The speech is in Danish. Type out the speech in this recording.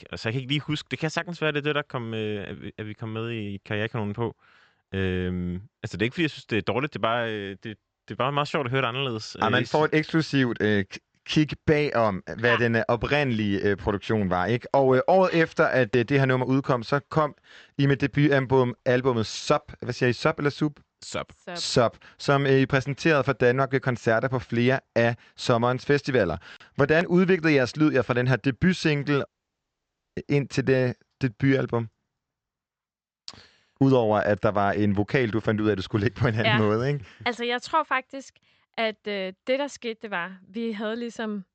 Og altså, jeg kan ikke lige huske, det kan sagtens være, at det er det, der kom, at vi kom med i karrierekanonen på. Um, altså det er ikke, fordi jeg synes, det er dårligt, det er bare, det, det er bare meget sjovt at høre det anderledes. Og ja, man får et eksklusivt, æg kig om, hvad den oprindelige øh, produktion var ikke og øh, året efter at øh, det her nummer udkom så kom i med debutalbum albumet sub. hvad siger i Sub eller Sub. Sub, sub. sub som øh, I præsenteret for Danmark ved koncerter på flere af sommerens festivaler. Hvordan udviklede jeres lyd jer fra den her debut single øh, ind til det debutalbum? Udover at der var en vokal du fandt ud af at du skulle ligge på en ja. anden måde, ikke? Altså jeg tror faktisk at øh, det, der skete, det var, at vi havde ligesom